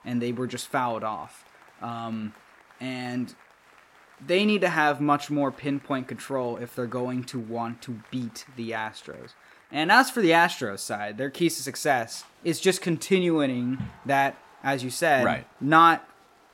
and they were just fouled off. Um, and they need to have much more pinpoint control if they're going to want to beat the Astros. And as for the Astros side, their keys to success is just continuing that, as you said, right. not